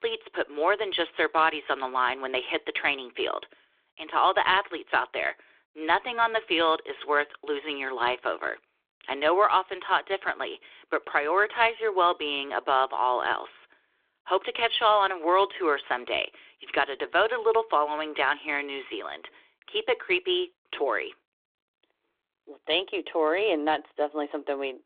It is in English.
put more than just their bodies on the line when they hit the training field. and to all the athletes out there, nothing on the field is worth losing your life over. I know we're often taught differently, but prioritize your well being above all else. Hope to catch y'all on a world tour someday. You've got a devoted little following down here in New Zealand. Keep it creepy, Tori. Well, thank you, Tori. And that's definitely something we